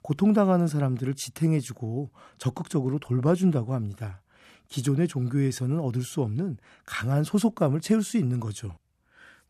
고통당하는 사람들을 지탱해주고 적극적으로 돌봐준다고 합니다. 기존의 종교에서는 얻을 수 없는 강한 소속감을 채울 수 있는 거죠.